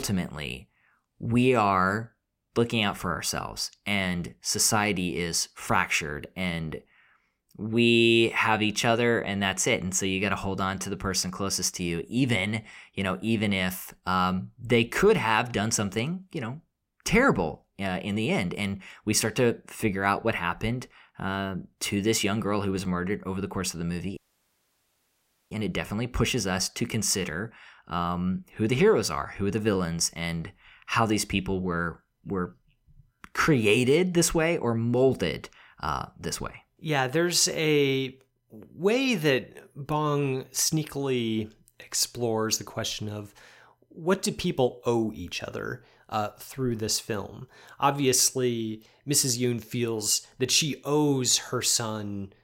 we are looking out for ourselves and society is fractured and we have each other and that's it and so you got to hold on to the person closest to you even you know even if um, they could have done something you know terrible uh, in the end and we start to figure out what happened uh, to this young girl who was murdered over the course of the movie and it definitely pushes us to consider um, who the heroes are who are the villains and how these people were were created this way or molded uh, this way yeah there's a way that bong sneakily explores the question of what do people owe each other uh, through this film obviously mrs yoon feels that she owes her son